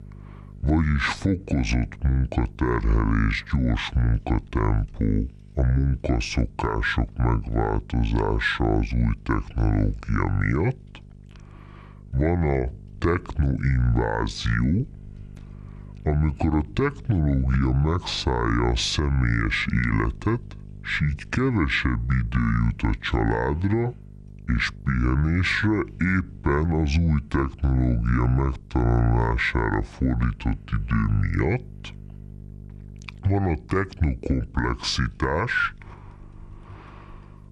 vagyis fokozott munkaterhelés, gyors munkatempó a munkaszokások megváltozása az új technológia miatt. Van a technoinvázió, amikor a technológia megszállja a személyes életet, és így kevesebb idő jut a családra és pihenésre éppen az új technológia megtanulására fordított idő miatt. Van a technokomplexitás,